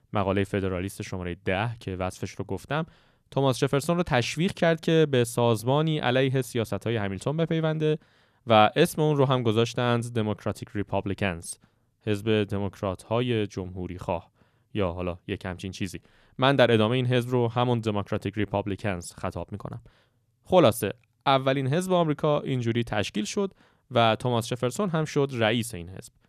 مقاله فدرالیست شماره ده که وصفش رو گفتم توماس جفرسون رو تشویق کرد که به سازمانی علیه سیاست همیلتون بپیونده و اسم اون رو هم گذاشتند دموکراتیک ریپابلیکنز حزب دموکرات های جمهوری خواه. یا حالا یک همچین چیزی من در ادامه این حزب رو همون دموکراتیک ریپابلیکنز خطاب می خلاصه اولین حزب آمریکا اینجوری تشکیل شد و توماس شفرسون هم شد رئیس این حزب